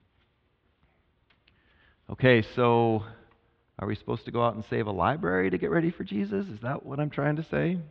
Okay, so are we supposed to go out and save a library to get ready for Jesus? Is that what I'm trying to say?